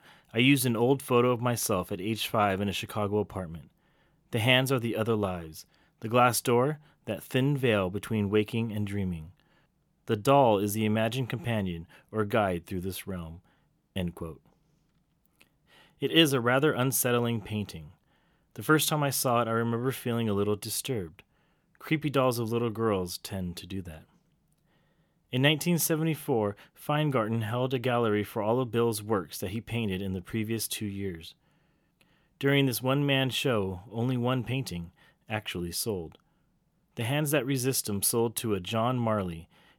I used an old photo of myself at age five in a Chicago apartment. The hands are the other lives. The glass door, that thin veil between waking and dreaming. The doll is the imagined companion or guide through this realm. End quote. It is a rather unsettling painting. The first time I saw it, I remember feeling a little disturbed. Creepy dolls of little girls tend to do that. In 1974, Feingarten held a gallery for all of Bill's works that he painted in the previous two years. During this one man show, only one painting actually sold. The Hands That Resist Him sold to a John Marley,